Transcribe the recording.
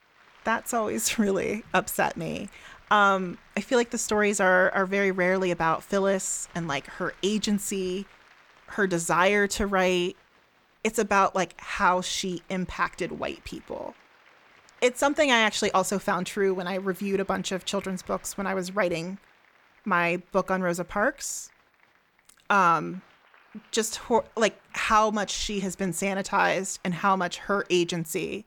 that's always really upset me. Um, I feel like the stories are are very rarely about Phyllis and like her agency, her desire to write. It's about like how she impacted white people. It's something I actually also found true when I reviewed a bunch of children's books when I was writing my book on Rosa Parks. Um, just hor- like how much she has been sanitized and how much her agency